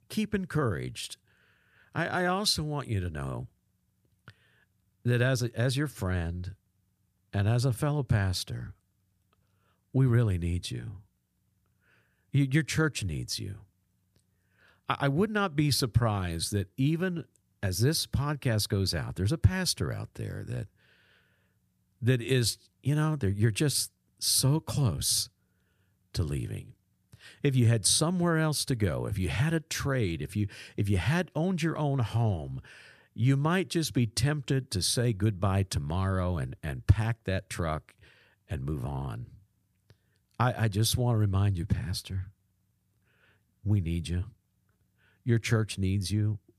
keep encouraged. I, I also want you to know that as, a, as your friend and as a fellow pastor, we really need you, you your church needs you. I would not be surprised that even as this podcast goes out, there's a pastor out there that that is, you know you're just so close to leaving. If you had somewhere else to go, if you had a trade, if you, if you had owned your own home, you might just be tempted to say goodbye tomorrow and and pack that truck and move on. I, I just want to remind you, pastor, we need you. Your church needs you.